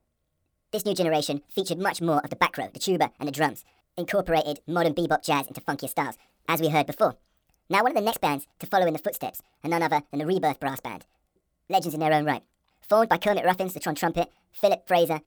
This new generation featured much more of the back row, the tuba, and the drums. Incorporated modern bebop jazz into funkier styles, as we heard before. Now, one of the next bands to follow in the footsteps are none other than the Rebirth Brass Band, legends in their own right. Formed by Kermit Ruffins, the Tron Trumpet, Philip Fraser